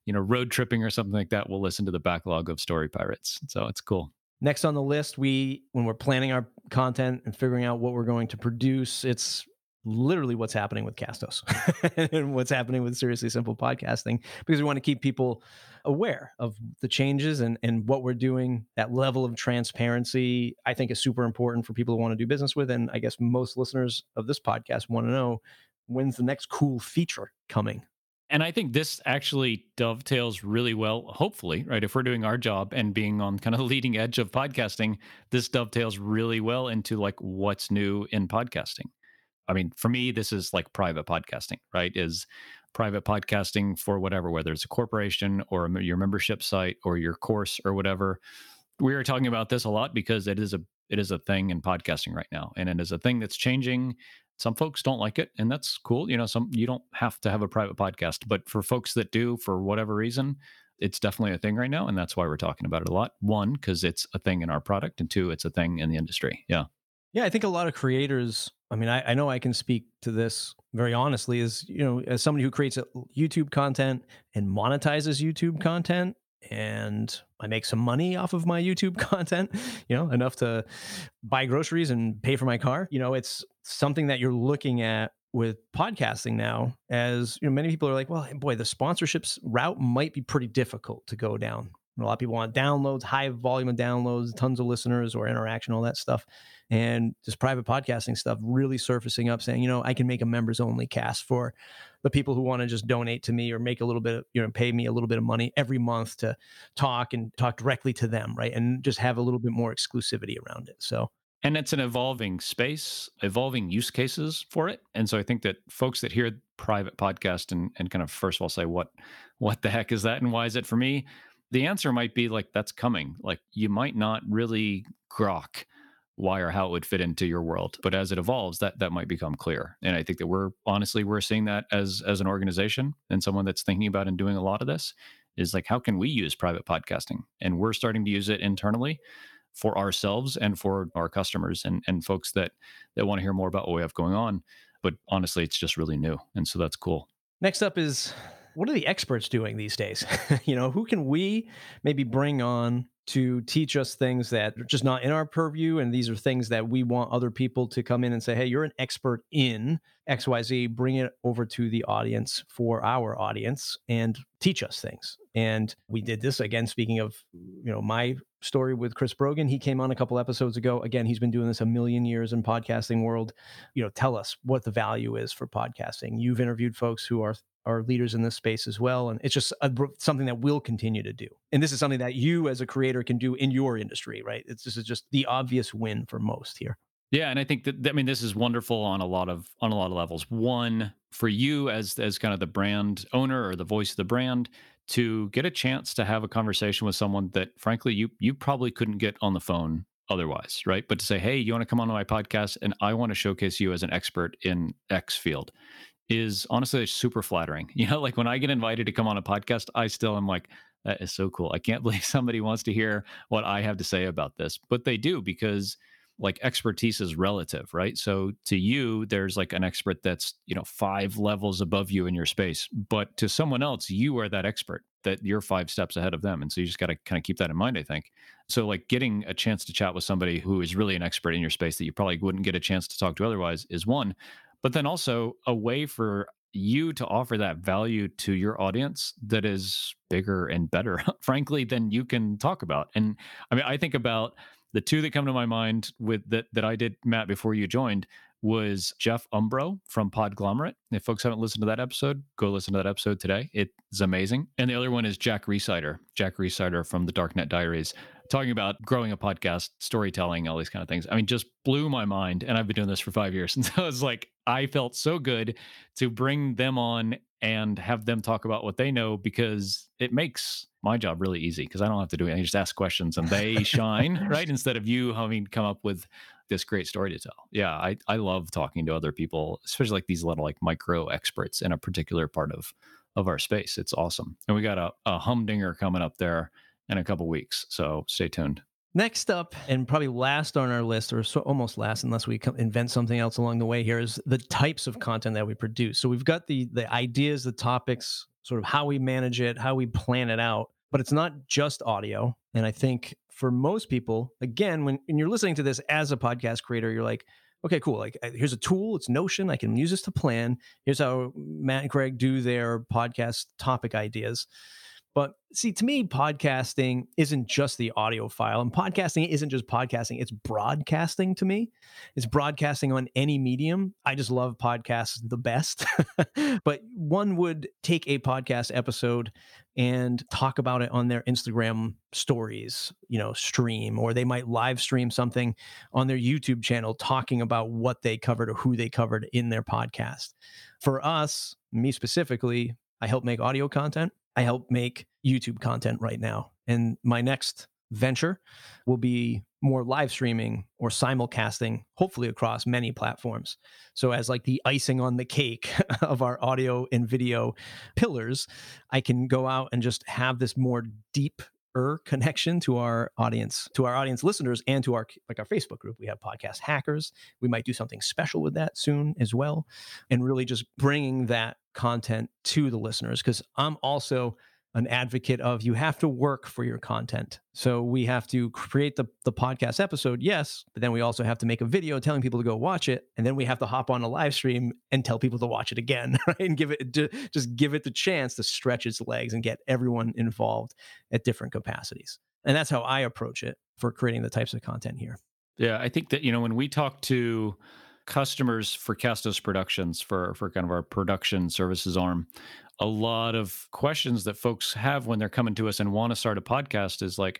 you know road tripping or something like that we'll listen to the backlog of story pirates so it's cool next on the list we when we're planning our content and figuring out what we're going to produce it's literally what's happening with castos and what's happening with seriously simple podcasting because we want to keep people aware of the changes and, and what we're doing that level of transparency i think is super important for people who want to do business with and i guess most listeners of this podcast want to know when's the next cool feature coming and i think this actually dovetails really well hopefully right if we're doing our job and being on kind of the leading edge of podcasting this dovetails really well into like what's new in podcasting I mean for me this is like private podcasting right is private podcasting for whatever whether it's a corporation or a me- your membership site or your course or whatever we are talking about this a lot because it is a it is a thing in podcasting right now and it is a thing that's changing some folks don't like it and that's cool you know some you don't have to have a private podcast but for folks that do for whatever reason it's definitely a thing right now and that's why we're talking about it a lot one cuz it's a thing in our product and two it's a thing in the industry yeah yeah i think a lot of creators i mean i, I know i can speak to this very honestly as you know as somebody who creates a youtube content and monetizes youtube content and i make some money off of my youtube content you know enough to buy groceries and pay for my car you know it's something that you're looking at with podcasting now as you know many people are like well boy the sponsorships route might be pretty difficult to go down a lot of people want downloads, high volume of downloads, tons of listeners or interaction, all that stuff. And just private podcasting stuff really surfacing up saying, you know, I can make a members only cast for the people who want to just donate to me or make a little bit, of, you know, pay me a little bit of money every month to talk and talk directly to them. Right. And just have a little bit more exclusivity around it. So. And it's an evolving space, evolving use cases for it. And so I think that folks that hear private podcast and, and kind of first of all say, what, what the heck is that? And why is it for me? The answer might be like that's coming. Like you might not really grok why or how it would fit into your world. But as it evolves, that that might become clear. And I think that we're honestly we're seeing that as as an organization and someone that's thinking about and doing a lot of this is like, how can we use private podcasting? And we're starting to use it internally for ourselves and for our customers and and folks that that want to hear more about what we have going on. But honestly, it's just really new. And so that's cool. Next up is what are the experts doing these days you know who can we maybe bring on to teach us things that are just not in our purview and these are things that we want other people to come in and say hey you're an expert in xyz bring it over to the audience for our audience and teach us things and we did this again speaking of you know my story with chris brogan he came on a couple episodes ago again he's been doing this a million years in podcasting world you know tell us what the value is for podcasting you've interviewed folks who are our leaders in this space as well and it's just a, something that we'll continue to do and this is something that you as a creator can do in your industry right this is just the obvious win for most here yeah and i think that i mean this is wonderful on a lot of on a lot of levels one for you as as kind of the brand owner or the voice of the brand to get a chance to have a conversation with someone that frankly you you probably couldn't get on the phone otherwise right but to say hey you want to come onto my podcast and i want to showcase you as an expert in x field is honestly super flattering. You know, like when I get invited to come on a podcast, I still am like, that is so cool. I can't believe somebody wants to hear what I have to say about this, but they do because like expertise is relative, right? So to you, there's like an expert that's, you know, five levels above you in your space. But to someone else, you are that expert that you're five steps ahead of them. And so you just got to kind of keep that in mind, I think. So like getting a chance to chat with somebody who is really an expert in your space that you probably wouldn't get a chance to talk to otherwise is one. But then also a way for you to offer that value to your audience that is bigger and better, frankly, than you can talk about. And I mean, I think about the two that come to my mind with that that I did, Matt, before you joined was Jeff Umbro from Podglomerate. If folks haven't listened to that episode, go listen to that episode today. It's amazing. And the other one is Jack Resider. Jack Resider from The Darknet Diaries talking about growing a podcast, storytelling, all these kind of things. I mean, just blew my mind. And I've been doing this for five years. And so I was like, I felt so good to bring them on and have them talk about what they know because it makes my job really easy because I don't have to do anything I just ask questions and they shine right instead of you having to come up with this great story to tell. Yeah. I, I love talking to other people, especially like these little like micro experts in a particular part of of our space. It's awesome. And we got a, a humdinger coming up there in a couple weeks. So stay tuned. Next up, and probably last on our list, or so almost last, unless we invent something else along the way, here is the types of content that we produce. So we've got the the ideas, the topics, sort of how we manage it, how we plan it out. But it's not just audio. And I think for most people, again, when you're listening to this as a podcast creator, you're like, okay, cool. Like here's a tool. It's Notion. I can use this to plan. Here's how Matt and Craig do their podcast topic ideas. But see, to me, podcasting isn't just the audio file. And podcasting isn't just podcasting. It's broadcasting to me. It's broadcasting on any medium. I just love podcasts the best. but one would take a podcast episode and talk about it on their Instagram stories, you know, stream, or they might live stream something on their YouTube channel talking about what they covered or who they covered in their podcast. For us, me specifically, I help make audio content i help make youtube content right now and my next venture will be more live streaming or simulcasting hopefully across many platforms so as like the icing on the cake of our audio and video pillars i can go out and just have this more deep Connection to our audience, to our audience listeners, and to our like our Facebook group. We have podcast hackers. We might do something special with that soon as well, and really just bringing that content to the listeners. Because I'm also. An advocate of you have to work for your content. So we have to create the the podcast episode, yes. But then we also have to make a video telling people to go watch it, and then we have to hop on a live stream and tell people to watch it again and give it just give it the chance to stretch its legs and get everyone involved at different capacities. And that's how I approach it for creating the types of content here. Yeah, I think that you know when we talk to. Customers for Castos Productions for, for kind of our production services arm. A lot of questions that folks have when they're coming to us and want to start a podcast is